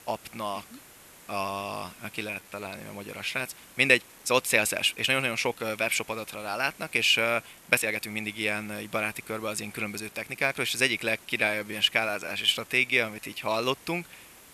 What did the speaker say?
appnak, a, aki lehet találni, a magyar a srác, mindegy, szóval ott sales és nagyon-nagyon sok webshop adatra rálátnak, és uh, beszélgetünk mindig ilyen baráti körben az ilyen különböző technikákról, és az egyik legkirályabb ilyen skálázási stratégia, amit így hallottunk,